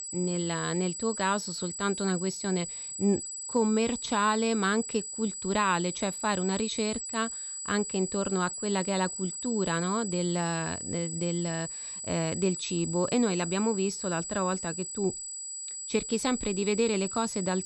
nel, nel tuo caso, soltanto una questione. N- Commerciale ma anche culturale, cioè fare una ricerca anche intorno a quella che è la cultura no? del del, del, eh, del cibo. E noi l'abbiamo visto l'altra volta che tu cerchi sempre di vedere le cose dal